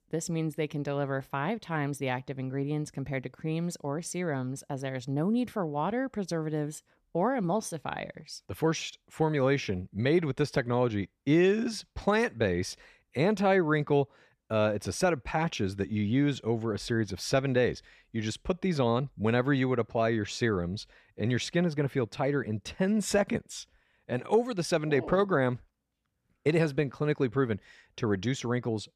This means they can deliver five times the active ingredients compared to creams or serums, as there is no need for water, preservatives, or emulsifiers. The first formulation made with this technology is plant based, anti wrinkle. Uh, it's a set of patches that you use over a series of seven days you just put these on whenever you would apply your serums and your skin is going to feel tighter in ten seconds and over the seven day oh. program it has been clinically proven to reduce wrinkles